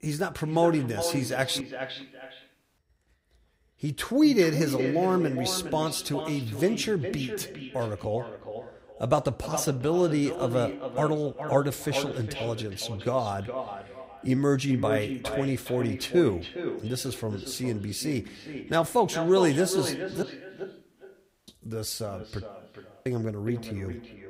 um, not promoting this; he's actually He tweeted his alarm in response to a Venture Beat article about the possibility of an artificial intelligence god emerging by 2042. And this is from CNBC. Now, folks, really, this is this This uh, particular thing I'm going to read to you.